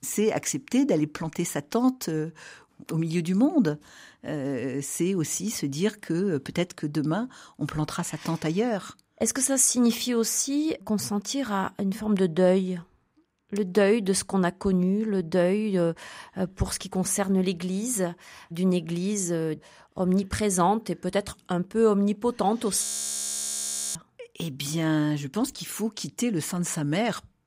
c'est accepter d'aller planter sa tente euh, au milieu du monde, euh, c'est aussi se dire que peut-être que demain, on plantera sa tente ailleurs. Est-ce que ça signifie aussi consentir à une forme de deuil le deuil de ce qu'on a connu, le deuil pour ce qui concerne l'Église, d'une Église omniprésente et peut-être un peu omnipotente aussi siècles. Eh bien, je pense qu'il faut quitter le sein de sa mère